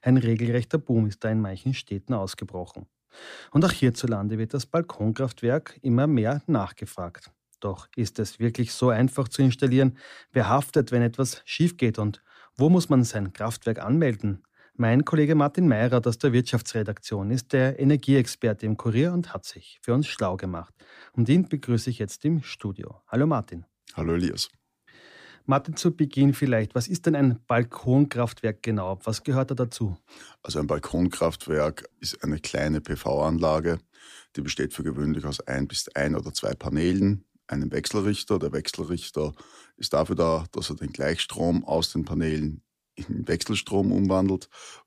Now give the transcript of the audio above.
Ein regelrechter Boom ist da in manchen Städten ausgebrochen. Und auch hierzulande wird das Balkonkraftwerk immer mehr nachgefragt. Doch ist es wirklich so einfach zu installieren? Wer haftet, wenn etwas schief geht und wo muss man sein Kraftwerk anmelden? Mein Kollege Martin Meyerer aus der Wirtschaftsredaktion ist der Energieexperte im Kurier und hat sich für uns schlau gemacht. Und ihn begrüße ich jetzt im Studio. Hallo Martin. Hallo Elias. Martin zu Beginn vielleicht. Was ist denn ein Balkonkraftwerk genau? Was gehört da dazu? Also ein Balkonkraftwerk ist eine kleine PV-Anlage, die besteht für gewöhnlich aus ein bis ein oder zwei Panelen einem Wechselrichter. Der Wechselrichter ist dafür da, dass er den Gleichstrom aus den Paneelen in Wechselstrom umwandelt